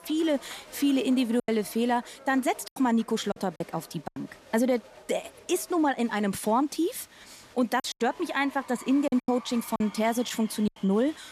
viele, viele individuelle Fehler. Dann setzt doch mal Nico Schlotterbeck auf die Bank. Also, der, der ist nun mal in einem Formtief. Und das stört mich einfach. Das Ingame-Coaching von Terzic funktioniert null.